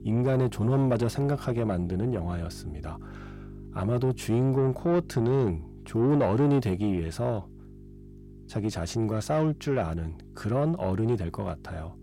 인간의 존엄마저 생각하게 만드는 영화였습니다. 아마도 주인공 코어트는 좋은 어른이 되기 위해서 자기 자신과 싸울 줄 아는 그런 어른이 될것 같아요.